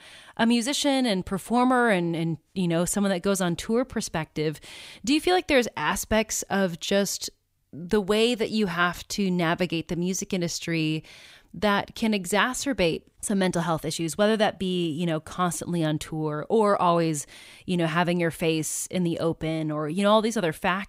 a musician and performer and, and you know someone that goes on tour perspective, do you feel like there's aspects of just the way that you have to navigate the music industry that can exacerbate some mental health issues, whether that be you know constantly on tour or always you know having your face in the open or you know all these other